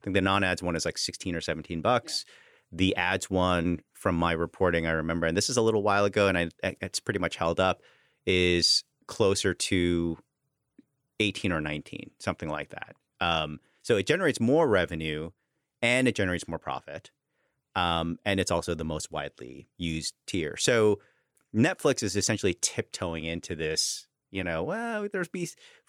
think the non ads one is like 16 or 17 bucks. Yeah. The ads one, from my reporting, I remember, and this is a little while ago, and I, it's pretty much held up, is closer to 18 or 19, something like that. Um, so it generates more revenue and it generates more profit. Um, and it's also the most widely used tier. So Netflix is essentially tiptoeing into this. You know, well, there's be